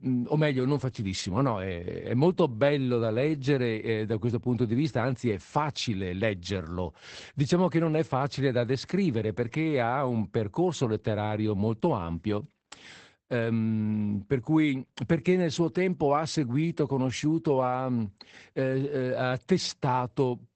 O meglio, non facilissimo, no, è molto bello da leggere eh, da questo punto di vista, anzi è facile leggerlo. Diciamo che non è facile da descrivere perché ha un percorso letterario molto ampio, ehm, per cui, perché nel suo tempo ha seguito, conosciuto, ha, eh, ha testato